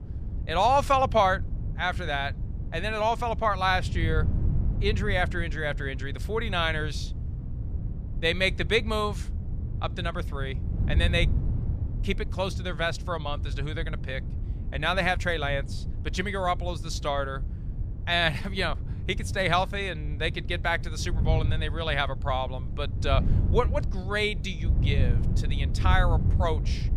it all fell apart after that and then it all fell apart last year injury after injury after injury the 49ers they make the big move up to number three and then they keep it close to their vest for a month as to who they're going to pick. And now they have Trey Lance, but Jimmy Garoppolo is the starter. And you know, he could stay healthy and they could get back to the Super Bowl and then they really have a problem. But uh, what what grade do you give to the entire approach